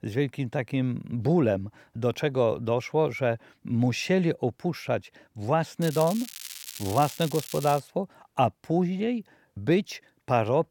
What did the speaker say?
z wielkim takim bólem, do czego doszło, że musieli opuszczać własny dom, własne gospodarstwo, a później być